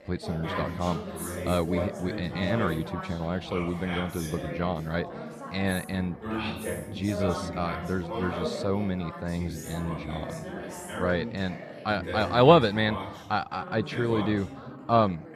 dot uh, we we and our YouTube channel actually we've been going through the Book of John, right. And, and uh, Jesus, uh, there's there's just so many things in John, right? and I, I, I love it, man. I, I, I truly do. Um,